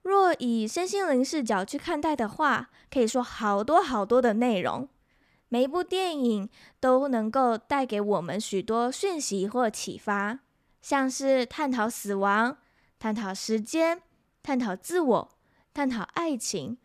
若以身心灵视角去看待的话，可以说好多好多的内容。每一部电影都能够带给我们许多讯息或启发，像是探讨死亡、探讨时间、探讨自我、探讨爱情